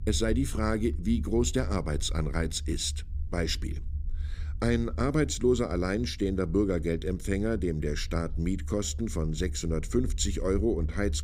es sei die Frage, wie groß der Arbeitsanreiz ist. Beispiel ein arbeitsloser alleinstehender Bürgergeldempfänger, dem der Staat Mietkosten von 650 Euro und